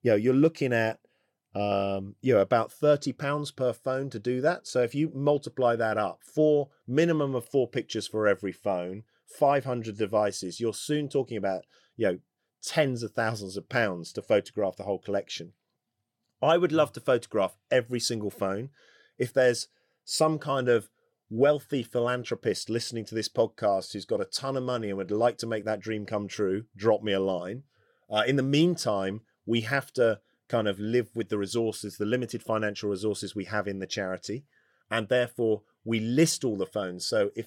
you know, you're looking at um, you know about thirty pounds per phone to do that. So if you multiply that up, for minimum of four pictures for every phone, five hundred devices, you're soon talking about you know tens of thousands of pounds to photograph the whole collection. I would love to photograph every single phone. If there's some kind of wealthy philanthropist listening to this podcast who's got a ton of money and would like to make that dream come true, drop me a line. Uh, in the meantime, we have to kind of live with the resources, the limited financial resources we have in the charity. And therefore, we list all the phones. So